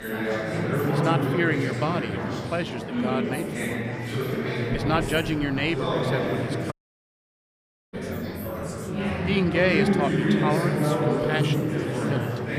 It's not fearing your body or the pleasures that God made for it. It's not judging your neighbor except when he's crass Being gay has taught me tolerance, compassion, and humility.